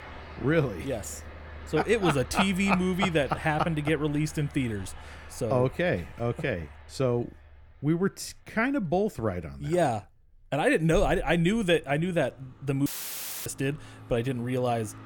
Really? Yes. So it was a TV movie that happened to get released in theaters. So. Okay. Okay. so we were t- kind of both right on that. Yeah and i didn't know I, I knew that i knew that the movies existed but i didn't realize